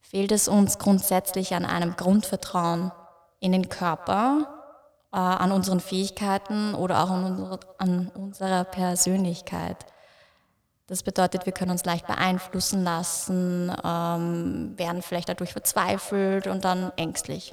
fehlt es uns grundsätzlich an einem Grundvertrauen in den Körper an unseren Fähigkeiten oder auch an, unsere, an unserer Persönlichkeit. Das bedeutet, wir können uns leicht beeinflussen lassen, ähm, werden vielleicht dadurch verzweifelt und dann ängstlich.